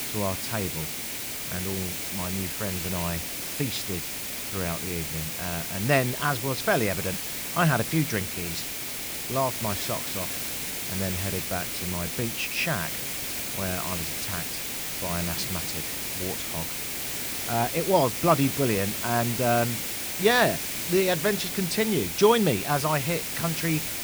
to our table and all my new friends and i feasted throughout the evening uh, and then as was fairly evident i had a few drinkies laughed my socks off and then headed back to my beach shack where i was attacked by an asthmatic warthog. Uh, it was bloody brilliant and um, yeah the adventures continue join me as i hit country